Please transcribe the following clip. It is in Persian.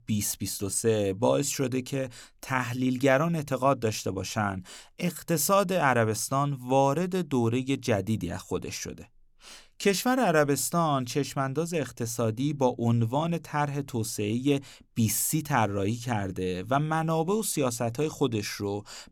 باعث شده که تحلیلگران اعتقاد داشته باشند اقتصاد عربستان وارد دوره جدیدی از خودش شده کشور عربستان چشمانداز اقتصادی با عنوان طرح توسعه بیسی طراحی کرده و منابع و سیاست های خودش رو